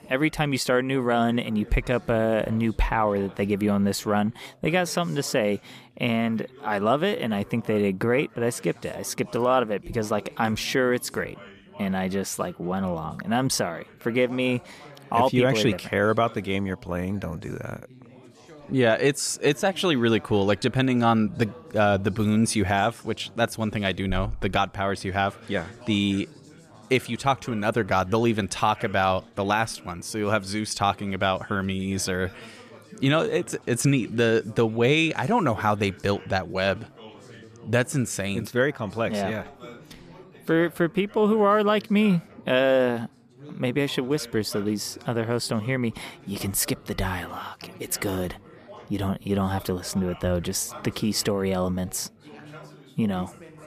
Every time you start a new run and you pick up a, a new power that they give you on this run, they got something to say, and I love it, and I think they did great. But I skipped it. I skipped a lot of it because, like, I'm sure it's great. And I just like went along and I'm sorry. Forgive me. All if you people actually care about the game you're playing, don't do that. Yeah, it's it's actually really cool. Like depending on the uh the boons you have, which that's one thing I do know, the god powers you have. Yeah. The if you talk to another god, they'll even talk about the last one. So you'll have Zeus talking about Hermes or you know, it's it's neat. The the way I don't know how they built that web. That's insane. It's very complex, yeah. yeah. For for people who are like me, uh, maybe I should whisper so these other hosts don't hear me. You can skip the dialogue; it's good. You don't you don't have to listen to it though. Just the key story elements, you know,